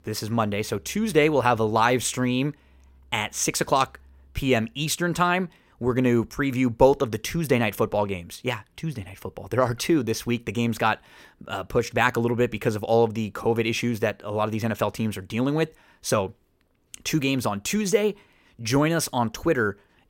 this is Monday. So Tuesday, we'll have a live stream at 6 o'clock p.m. Eastern Time. We're going to preview both of the Tuesday Night Football games. Yeah, Tuesday Night Football. There are two this week. The games got uh, pushed back a little bit because of all of the COVID issues that a lot of these NFL teams are dealing with. So, two games on Tuesday. Join us on Twitter.